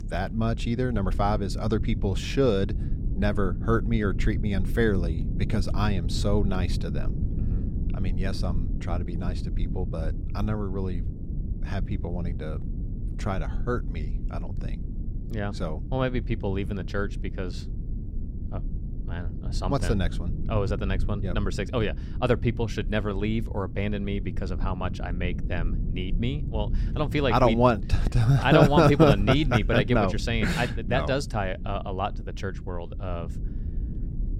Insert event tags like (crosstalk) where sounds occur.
that much either number five is other people should never hurt me or treat me unfairly because i am so nice to them mm-hmm. i mean yes i'm trying to be nice to people but i never really have people wanting to try to hurt me i don't think yeah so well maybe people leaving the church because uh, Something. What's the next one? Oh, is that the next one? Yep. Number six. Oh, yeah. Other people should never leave or abandon me because of how much I make them need me. Well, I don't feel like I don't want. (laughs) I don't want people to need me, but I get no. what you're saying. I, that no. does tie a, a lot to the church world of.